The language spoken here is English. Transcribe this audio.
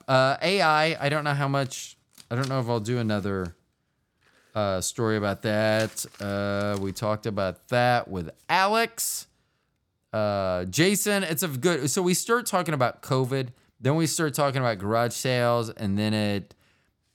Uh, AI. I don't know how much. I don't know if I'll do another uh, story about that. Uh, we talked about that with Alex, uh, Jason. It's a good. So we start talking about COVID. Then we start talking about garage sales, and then it